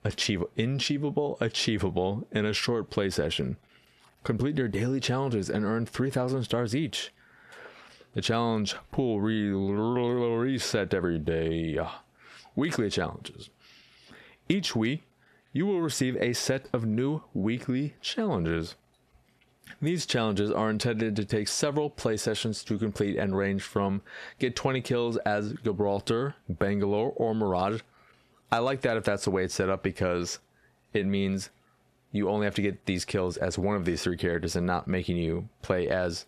achievable, inchievable, achievable in a short play session. Complete your daily challenges and earn 3000 stars each. The challenge pool re- re- reset every day. Weekly challenges. Each week, you will receive a set of new weekly challenges. These challenges are intended to take several play sessions to complete and range from get 20 kills as Gibraltar, Bangalore, or Mirage. I like that if that's the way it's set up because it means you only have to get these kills as one of these three characters and not making you play as.